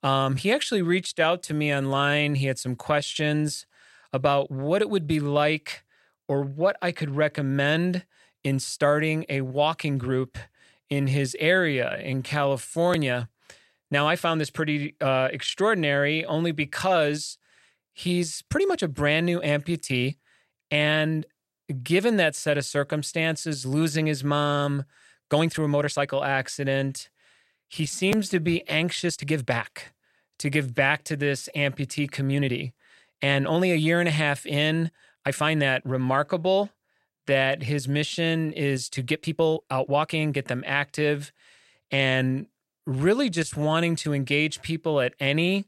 Um, he actually reached out to me online. He had some questions about what it would be like or what I could recommend in starting a walking group in his area in California. Now, I found this pretty uh, extraordinary only because. He's pretty much a brand new amputee. And given that set of circumstances, losing his mom, going through a motorcycle accident, he seems to be anxious to give back, to give back to this amputee community. And only a year and a half in, I find that remarkable that his mission is to get people out walking, get them active, and really just wanting to engage people at any